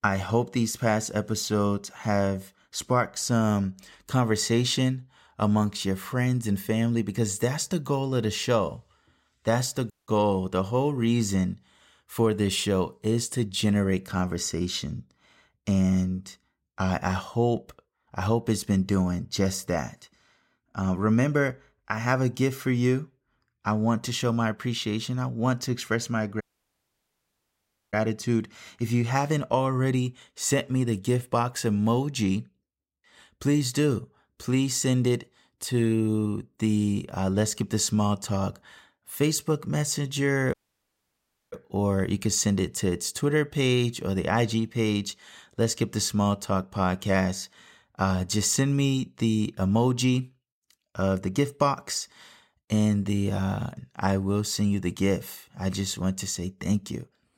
I hope these past episodes have sparked some conversation amongst your friends and family because that's the goal of the show. That's the goal. The whole reason for this show is to generate conversation, and I I hope I hope it's been doing just that. Uh, remember, I have a gift for you. I want to show my appreciation. I want to express my gratitude. If you haven't already sent me the gift box emoji, please do. Please send it to the. Uh, Let's skip the small talk. Facebook Messenger or you can send it to its Twitter page or the IG page. Let's skip the small talk podcast. Uh, just send me the emoji of the gift box and the uh, I will send you the gift. I just want to say thank you.